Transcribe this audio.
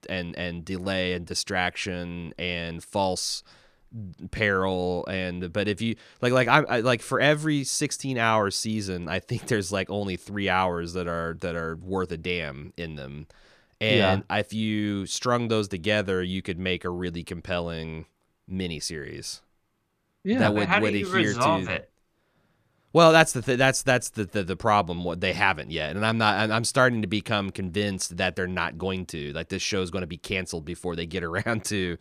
and and delay and distraction and false peril and but if you like like I, I like for every 16 hour season i think there's like only three hours that are that are worth a damn in them and yeah. if you strung those together you could make a really compelling mini series yeah that would but how would do you resolve to- it well, that's the th- that's that's the, the the problem. What they haven't yet, and I'm not. I'm starting to become convinced that they're not going to. Like this show is going to be canceled before they get around to